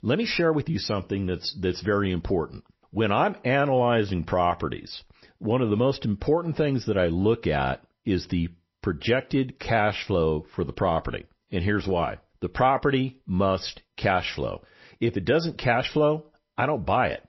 let me share with you something that's that's very important. When I'm analyzing properties, one of the most important things that I look at is the projected cash flow for the property and here's why the property must cash flow if it doesn't cash flow I don't buy it